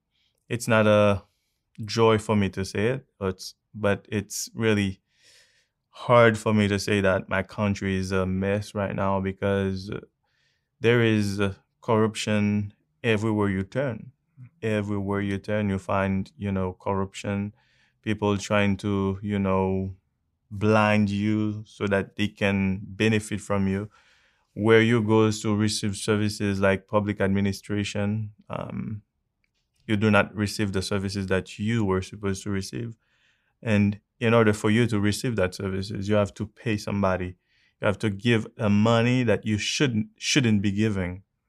it's not a Joy for me to say it, but but it's really hard for me to say that my country is a mess right now because uh, there is uh, corruption everywhere you turn. Everywhere you turn, you find you know corruption. People trying to you know blind you so that they can benefit from you. Where you go is to receive services like public administration. Um, you do not receive the services that you were supposed to receive and in order for you to receive that services you have to pay somebody you have to give a money that you shouldn't shouldn't be giving